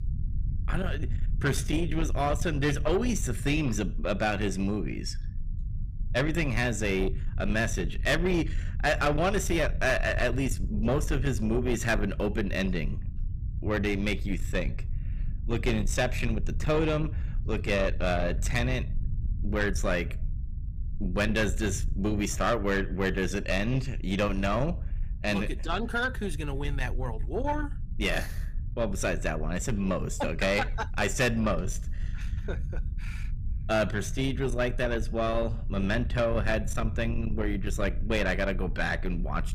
I don't. Prestige was awesome. There's always the themes of, about his movies. Everything has a, a message. Every I, I want to see a, a, at least most of his movies have an open ending, where they make you think. Look at Inception with the totem. Look at uh, Tenant, where it's like, when does this movie start? Where where does it end? You don't know. And look at Dunkirk. Who's gonna win that world war? Yeah. Well, besides that one i said most okay i said most uh prestige was like that as well memento had something where you're just like wait i gotta go back and watch